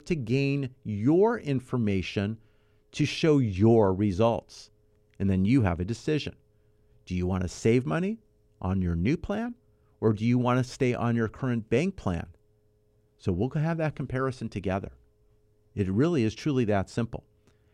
to gain your information to show your results. And then you have a decision Do you wanna save money on your new plan or do you wanna stay on your current bank plan? So, we'll have that comparison together. It really is truly that simple.